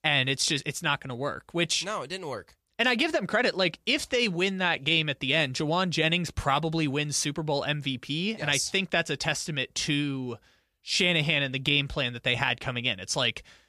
and it's just it's not gonna work. Which no, it didn't work. And I give them credit. Like if they win that game at the end, Jawan Jennings probably wins Super Bowl MVP, yes. and I think that's a testament to Shanahan and the game plan that they had coming in. It's like